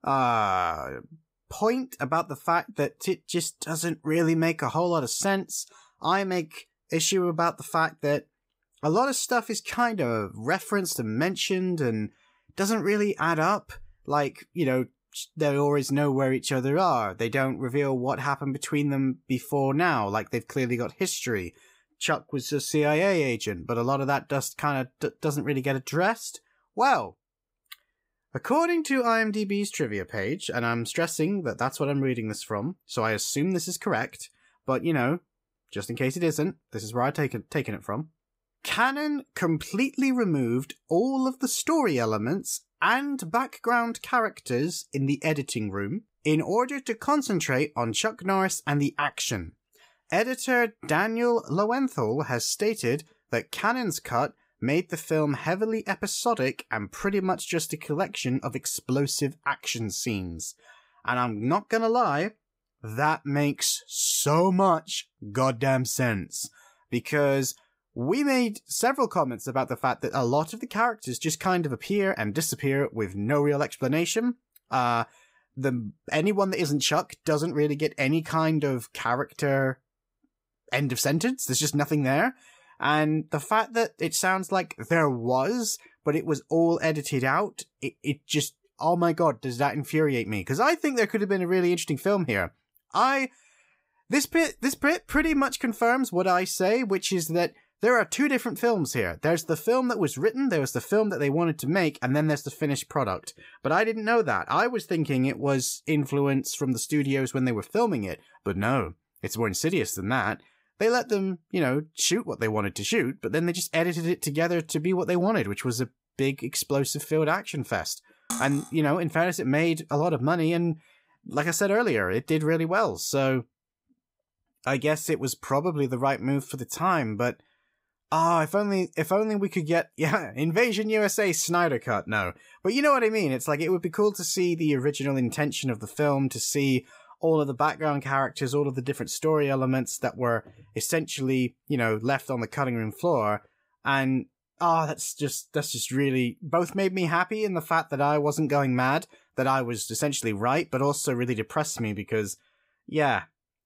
point about the fact that it just doesn't really make a whole lot of sense. I make Issue about the fact that a lot of stuff is kind of referenced and mentioned and doesn't really add up. Like, you know, they always know where each other are. They don't reveal what happened between them before now. Like, they've clearly got history. Chuck was a CIA agent, but a lot of that dust kind of d- doesn't really get addressed. Well, according to IMDb's trivia page, and I'm stressing that that's what I'm reading this from, so I assume this is correct, but you know, just in case it isn't, this is where I've take taken it from. Canon completely removed all of the story elements and background characters in the editing room in order to concentrate on Chuck Norris and the action. Editor Daniel Lowenthal has stated that Canon's cut made the film heavily episodic and pretty much just a collection of explosive action scenes. And I'm not gonna lie, that makes so much goddamn sense. Because we made several comments about the fact that a lot of the characters just kind of appear and disappear with no real explanation. Uh, the, anyone that isn't Chuck doesn't really get any kind of character end of sentence. There's just nothing there. And the fact that it sounds like there was, but it was all edited out, it, it just, oh my God, does that infuriate me? Because I think there could have been a really interesting film here. I, this bit, this bit pretty much confirms what I say, which is that there are two different films here. There's the film that was written, there was the film that they wanted to make, and then there's the finished product. But I didn't know that. I was thinking it was influence from the studios when they were filming it. But no, it's more insidious than that. They let them, you know, shoot what they wanted to shoot, but then they just edited it together to be what they wanted, which was a big explosive field action fest. And, you know, in fairness, it made a lot of money and, like I said earlier, it did really well, so I guess it was probably the right move for the time but ah oh, if only if only we could get yeah invasion u s a snyder cut no, but you know what I mean? it's like it would be cool to see the original intention of the film to see all of the background characters, all of the different story elements that were essentially you know left on the cutting room floor and Ah, oh, that's just, that's just really both made me happy in the fact that I wasn't going mad, that I was essentially right, but also really depressed me because, yeah,